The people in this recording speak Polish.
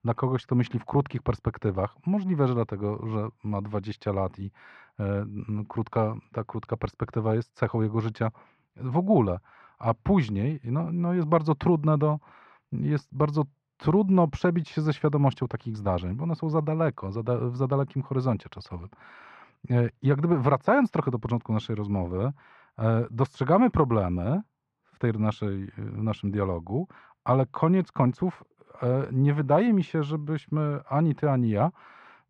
na kogoś, to myśli w krótkich perspektywach, możliwe, że dlatego, że ma 20 lat i ta krótka perspektywa jest cechą jego życia w ogóle, a później no, no jest bardzo trudne do. Jest bardzo trudno przebić się ze świadomością takich zdarzeń, bo one są za daleko, w za dalekim horyzoncie czasowym. I jak gdyby wracając trochę do początku naszej rozmowy, dostrzegamy problemy. W, naszej, w naszym dialogu, ale koniec końców, nie wydaje mi się, żebyśmy ani ty, ani ja